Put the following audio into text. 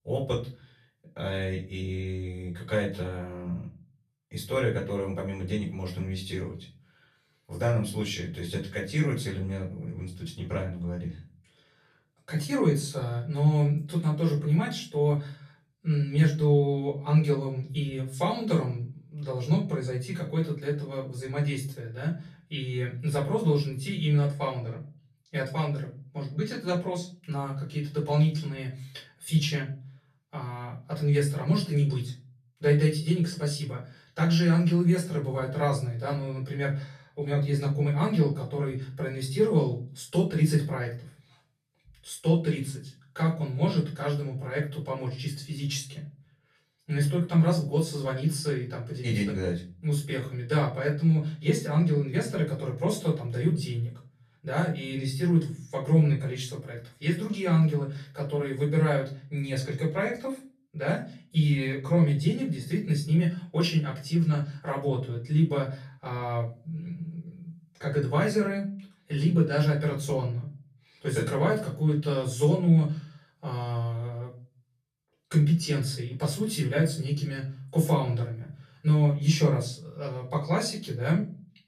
опыт э, и какая-то история, которую он помимо денег может инвестировать. В данном случае, то есть, это котируется, или мне в институте неправильно говорили? котируется, но тут надо тоже понимать, что между ангелом и фаундером должно произойти какое-то для этого взаимодействие, да, и запрос должен идти именно от фаундера. И от фаундера может быть это запрос на какие-то дополнительные фичи а, от инвестора, может и не быть. Дай, дайте денег, спасибо. Также и ангел-инвесторы бывают разные, да, ну, например, у меня вот есть знакомый ангел, который проинвестировал 130 проектов. 130. Как он может каждому проекту помочь чисто физически? Ну, если только там раз в год созвониться и там поделиться и так... успехами. Да, поэтому есть ангелы инвесторы которые просто там дают денег, да, и инвестируют в огромное количество проектов. Есть другие ангелы, которые выбирают несколько проектов, да, и кроме денег действительно с ними очень активно работают, либо а, как адвайзеры, либо даже операционно. То есть закрывают какую-то зону э, компетенции и, по сути, являются некими кофаундерами. Но еще раз, э, по классике, да,